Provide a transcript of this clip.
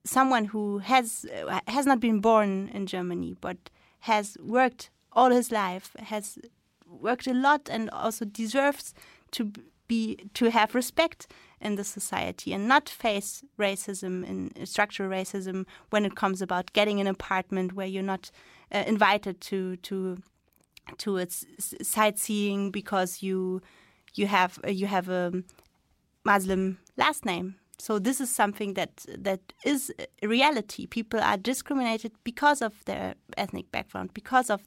someone who has, uh, has not been born in germany, but has worked, all his life has worked a lot and also deserves to, be, to have respect in the society and not face racism and structural racism when it comes about getting an apartment where you're not uh, invited to its to, to sightseeing, because you, you, have, you have a Muslim last name so this is something that that is a reality people are discriminated because of their ethnic background because of